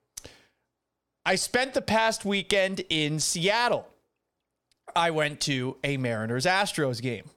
I spent the past weekend in Seattle. I went to a Mariners Astros game.